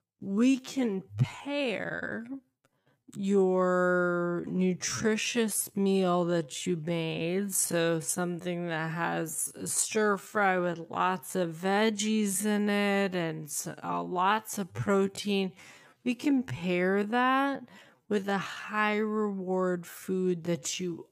we can pair your nutritious meal that you made so something that has a stir fry with lots of veggies in it and lots of protein we can pair that with a high reward food that you